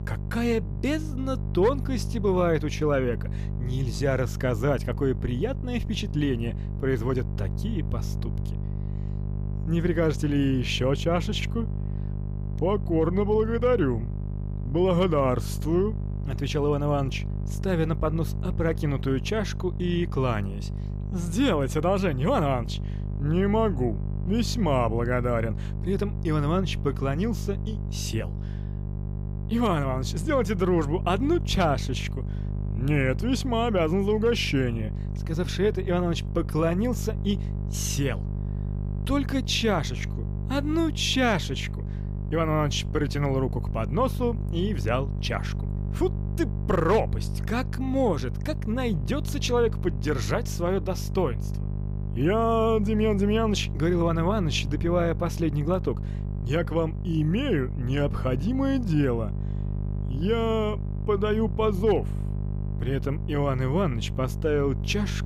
какая бездна тонкости бывает у человека! Нельзя рассказать, какое приятное впечатление производят такие поступки!» «Не прикажете ли еще чашечку?» «Покорно благодарю!» «Благодарствую!» — отвечал Иван Иванович, ставя на поднос опрокинутую чашку и кланяясь. «Сделайте одолжение, Иван Иванович!» «Не могу. Весьма благодарен». При этом Иван Иванович поклонился и сел. «Иван Иванович, сделайте дружбу. Одну чашечку». «Нет, весьма обязан за угощение». Сказавши это, Иван Иванович поклонился и сел. «Только чашечку. Одну чашечку». Иван Иванович протянул руку к подносу и взял чашку. «Фу ты пропасть! Как может, как найдется человек поддержать свое достоинство?» «Я, Демьян Демьянович», — говорил Иван Иванович, допивая последний глоток, — «я к вам имею необходимое дело. Я подаю позов». При этом Иван Иванович поставил